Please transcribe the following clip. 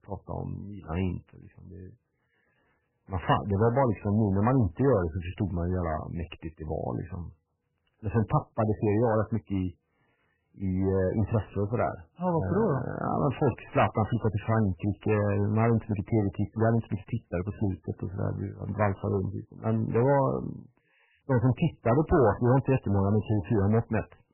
prata om Milan och Inter. Liksom. Det, man fatt, det var bara liksom nu när man inte gör det så förstod man ju jävla mäktigt det var liksom. Men sen tappade Serie A rätt mycket i, i uh, intresse och sådär. Ja, varför då? Zlatan då? Uh, ja, flyttade till Frankrike, man hade inte så mycket vi hade inte så mycket tittare på slutet och sådär. Vi valsade runt lite. Men det var um, de som tittade på oss, vi var inte så jättemånga med TV4-mått mätt. Uh,